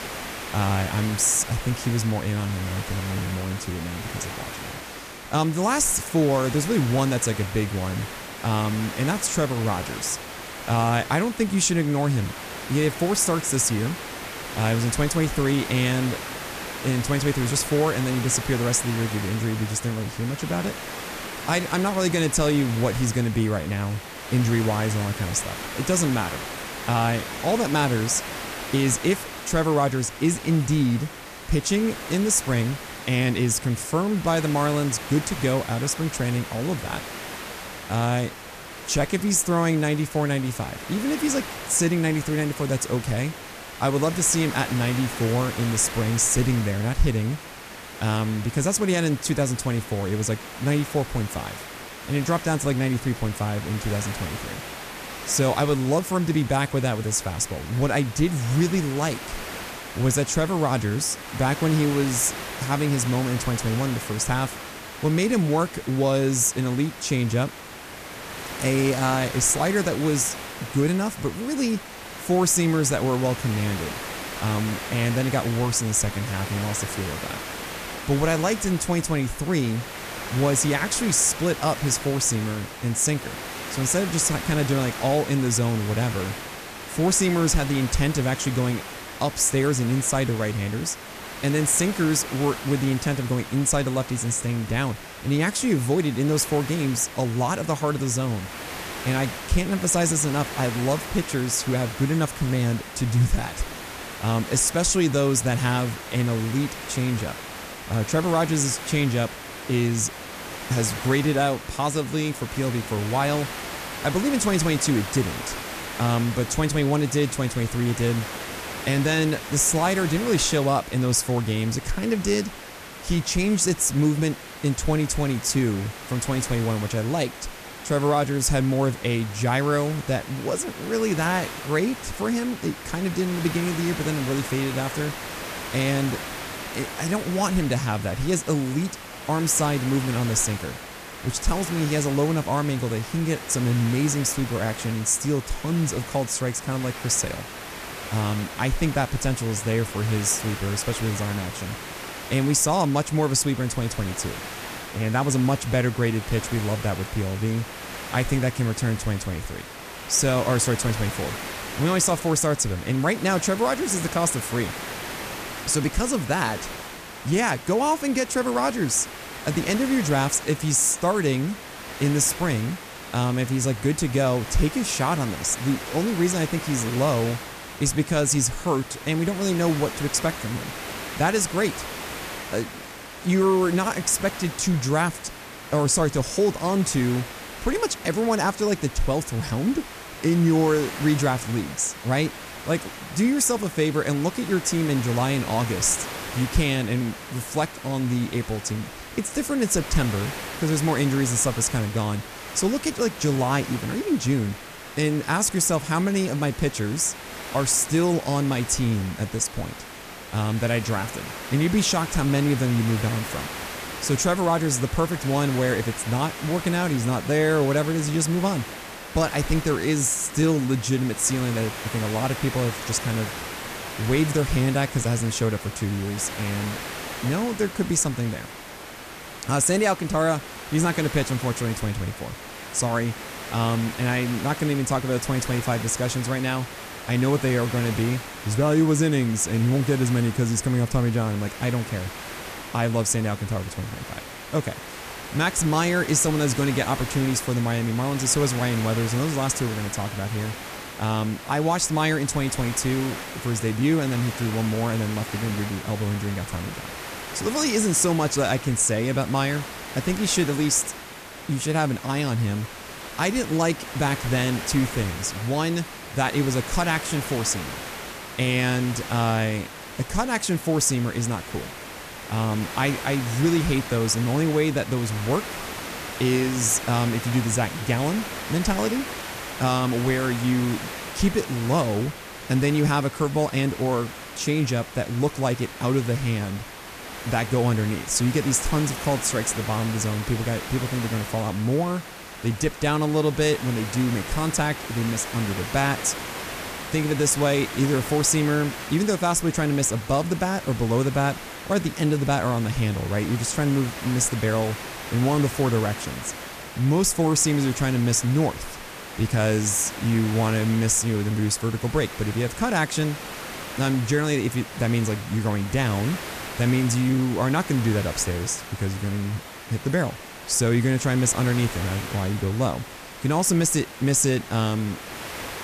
Uh, I'm, I am think he was more in on him, and I think I'm leaning more into it now because of watching him. Um, the last four, there's really one that's like a big one, um, and that's Trevor Rogers. Uh, I don't think you should ignore him. He had four starts this year. Uh, it was in 2023, and in 2023, it was just four, and then he disappeared the rest of the year due to injury. We just didn't really hear much about it. I, I'm not really going to tell you what he's going to be right now, injury-wise and all that kind of stuff. It doesn't matter. Uh, all that matters is is if Trevor Rodgers is indeed pitching in the spring and is confirmed by the Marlins, good to go, out of spring training, all of that. Uh, check if he's throwing 94, 95. Even if he's like sitting 93, 94, that's okay. I would love to see him at 94 in the spring, sitting there, not hitting. Um, because that's what he had in 2024. It was like 94.5. And it dropped down to like 93.5 in 2023. So I would love for him to be back with that, with his fastball. What I did really like was that Trevor Rogers, back when he was having his moment in 2021, the first half, what made him work was an elite changeup, a uh, a slider that was good enough, but really four seamers that were well commanded. Um, and then it got worse in the second half, and he lost the feel of that. But what I liked in 2023 was he actually split up his four seamer and sinker. So instead of just kind of doing like all in the zone, whatever, four seamers had the intent of actually going upstairs and inside to right-handers, and then sinkers were with the intent of going inside the lefties and staying down. And he actually avoided in those four games a lot of the heart of the zone. And I can't emphasize this enough. I love pitchers who have good enough command to do that, um, especially those that have an elite changeup. Uh, Trevor Rogers' changeup is has graded out positively for PLV for a while. I believe in 2022 it didn't. Um but 2021 it did, 2023 it did. And then the slider didn't really show up in those four games. It kind of did. He changed its movement in 2022 from 2021 which I liked. Trevor Rogers had more of a gyro that wasn't really that great for him. It kind of did in the beginning of the year but then it really faded after. And I don't want him to have that. He has elite arm side movement on the sinker, which tells me he has a low enough arm angle that he can get some amazing sweeper action and steal tons of called strikes, kind of like Chris Sale. Um, I think that potential is there for his sweeper, especially with his arm action. And we saw much more of a sweeper in 2022, and that was a much better graded pitch. We love that with PLV. I think that can return in 2023. So, or sorry, 2024. And we only saw four starts of him. And right now, Trevor Rogers is the cost of free. So, because of that, yeah, go off and get Trevor Rogers at the end of your drafts. If he's starting in the spring, um, if he's like good to go, take a shot on this. The only reason I think he's low is because he's hurt and we don't really know what to expect from him. That is great. Uh, you're not expected to draft or, sorry, to hold on to pretty much everyone after like the 12th round in your redraft leagues, right? Like, do yourself a favor and look at your team in July and August if you can and reflect on the April team. It's different in September because there's more injuries and stuff is kind of gone. So, look at like July, even or even June, and ask yourself how many of my pitchers are still on my team at this point um, that I drafted. And you'd be shocked how many of them you moved on from. So, Trevor Rogers is the perfect one where if it's not working out, he's not there or whatever it is, you just move on but i think there is still legitimate ceiling that i think a lot of people have just kind of waved their hand at because it hasn't showed up for two years and no there could be something there uh, sandy alcantara he's not going to pitch unfortunately 2024 sorry um, and i'm not going to even talk about the 2025 discussions right now i know what they are going to be his value was innings and he won't get as many because he's coming off tommy john i'm like i don't care i love sandy alcantara for 2025 okay max meyer is someone that's going to get opportunities for the miami marlins and so is ryan weathers and those are the last two we're going to talk about here um, i watched meyer in 2022 for his debut and then he threw one more and then left the game due to elbow injury and got tommy john so there really isn't so much that i can say about meyer i think he should at least you should have an eye on him i didn't like back then two things one that it was a cut action four seamer and uh, a cut action four seamer is not cool um, I, I really hate those and the only way that those work is um, if you do the zach gallon mentality um, where you keep it low and then you have a curveball and or changeup that look like it out of the hand that go underneath so you get these tons of called strikes at the bottom of the zone people, got, people think they're going to fall out more they dip down a little bit when they do make contact they miss under the bat Think of it this way: either a four-seamer, even though fastball, you're trying to miss above the bat, or below the bat, or at the end of the bat, or on the handle. Right? You're just trying to move miss the barrel in one of the four directions. Most four-seamers are trying to miss north because you want to miss you know the reduced vertical break. But if you have cut action, um, generally if you that means like you're going down, that means you are not going to do that upstairs because you're going to hit the barrel. So you're going to try and miss underneath, it and that's why you go low. You can also miss it, miss it, um